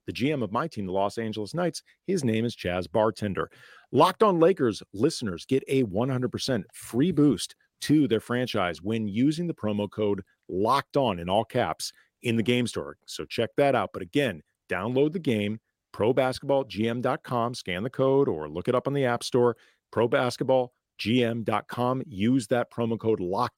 the GM of my team, the Los Angeles Knights, his name is Chaz Bartender. Locked on Lakers listeners get a one hundred percent free boost to their franchise when using the promo code LOCKED ON in all caps in the Game Store. So check that out. But again, download the game, gm.com, Scan the code or look it up on the App Store, Pro Basketball. GM.com. Use that promo code